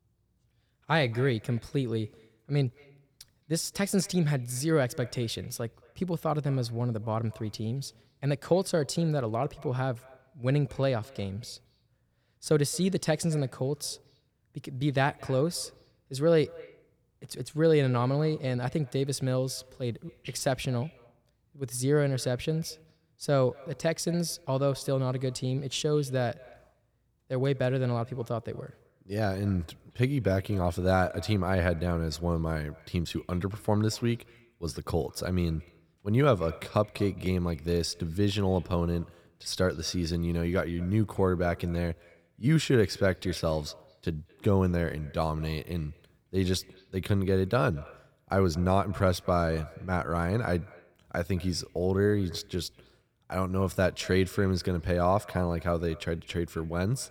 I agree completely. I mean, this texans team had zero expectations like people thought of them as one of the bottom three teams and the colts are a team that a lot of people have winning playoff games so to see the texans and the colts be, be that close is really it's, it's really an anomaly and i think davis mills played exceptional with zero interceptions so the texans although still not a good team it shows that they're way better than a lot of people thought they were yeah, and piggybacking off of that, a team I had down as one of my teams who underperformed this week was the Colts. I mean, when you have a cupcake game like this, divisional opponent to start the season, you know, you got your new quarterback in there, you should expect yourselves to go in there and dominate and they just they couldn't get it done. I was not impressed by Matt Ryan. I I think he's older. He's just I don't know if that trade for him is going to pay off, kind of like how they tried to trade for Wentz.